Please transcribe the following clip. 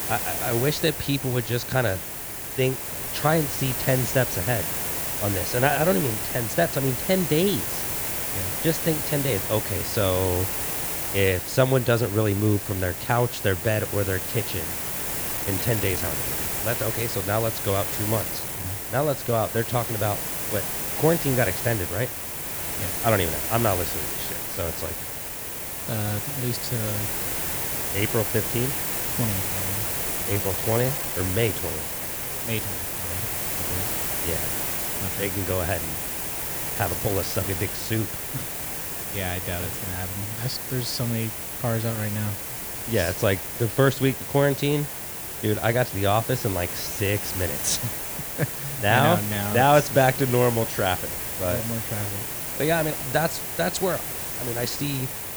I, I wish that people would just kind of think, try and see 10 steps ahead on this. And I, I don't even mean 10 steps, I mean 10 days. Yeah, just think 10 days. Okay, so. If someone doesn't really move from their couch, their bed, or their kitchen in 10 days, how are they gonna be? Let's, okay, so now let's go out two months. Mm-hmm. Now let's go out. They're talking about what quarantine got extended, right? Yeah. I don't even know. I'm not listening to this shit. So it's like. Uh, at least to uh, April 15th? 20th, I believe. April 20th or May 20th? May 20th, my bad, I believe. Yeah. Not true. They can go ahead and have a bowl of sugadick soup. Yeah, I doubt it's gonna happen. I, there's so many cars out right now. It's, it's, yeah, it's like the first week of quarantine, dude. I got to the office in like six minutes. now, know, now, now it's, it's back like, to normal traffic, but a lot more traffic. But yeah, I mean that's that's where I mean I see